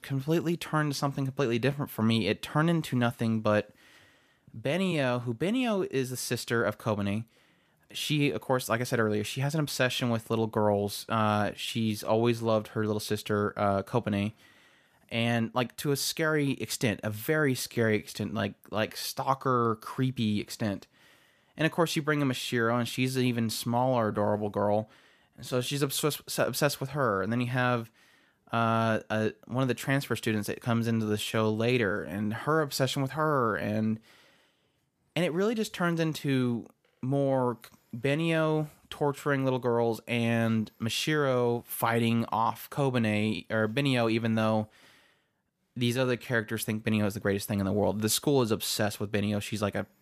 completely turned to something completely different for me. It turned into nothing but Benio, who Benio is the sister of Kobani she of course like i said earlier she has an obsession with little girls uh, she's always loved her little sister copanay uh, and like to a scary extent a very scary extent like like stalker creepy extent and of course you bring in a shiro and she's an even smaller adorable girl and so she's obs- obsessed with her and then you have uh, a, one of the transfer students that comes into the show later and her obsession with her and and it really just turns into more c- Benio torturing little girls and Mashiro fighting off Kobane or Benio, even though these other characters think Benio is the greatest thing in the world. The school is obsessed with Benio; she's like a,